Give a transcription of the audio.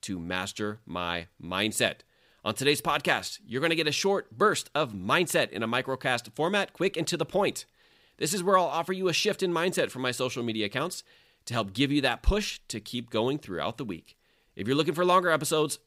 to master my mindset. On today's podcast, you're going to get a short burst of mindset in a microcast format, quick and to the point. This is where I'll offer you a shift in mindset from my social media accounts. To help give you that push to keep going throughout the week. If you're looking for longer episodes,